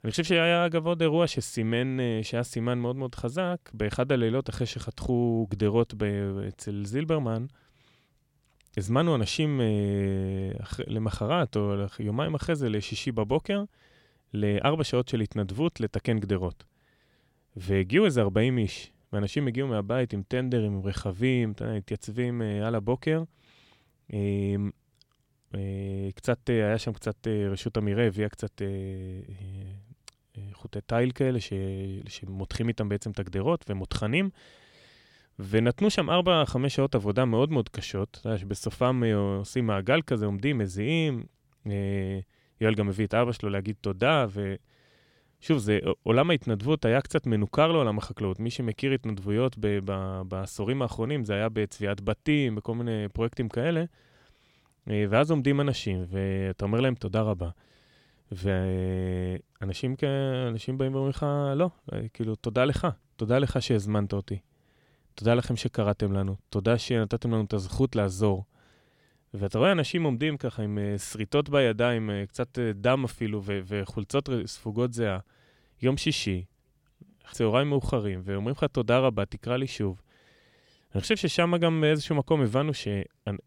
אני חושב שהיה אגב עוד אירוע שסימן, uh, שהיה סימן מאוד מאוד חזק, באחד הלילות אחרי שחתכו גדרות ב- אצל זילברמן, הזמנו אנשים אה, למחרת או יומיים אחרי זה, לשישי בבוקר, לארבע שעות של התנדבות לתקן גדרות. והגיעו איזה ארבעים איש. ואנשים הגיעו מהבית עם טנדר, עם רכבים, התייצבים אה, על הבוקר. אה, אה, קצת, אה, היה שם קצת, רשות אמירה, הביאה קצת אה, אה, חוטי טיל כאלה, ש, שמותחים איתם בעצם את הגדרות ומותחנים. ונתנו שם 4-5 שעות עבודה מאוד מאוד קשות, שבסופם עושים מעגל כזה, עומדים, מזיעים, יואל גם הביא את אבא שלו להגיד תודה, ושוב, זה, עולם ההתנדבות היה קצת מנוכר לעולם החקלאות, מי שמכיר התנדבויות ב- בעשורים האחרונים, זה היה בצביעת בתים, בכל מיני פרויקטים כאלה, ואז עומדים אנשים, ואתה אומר להם תודה רבה, ואנשים באים ואומרים לך, לא, כאילו תודה לך, תודה לך שהזמנת אותי. תודה לכם שקראתם לנו, תודה שנתתם לנו את הזכות לעזור. ואתה רואה אנשים עומדים ככה עם שריטות בידיים, קצת דם אפילו, ו- וחולצות ספוגות זהה. יום שישי, צהריים מאוחרים, ואומרים לך תודה רבה, תקרא לי שוב. אני חושב ששם גם באיזשהו מקום הבנו ש-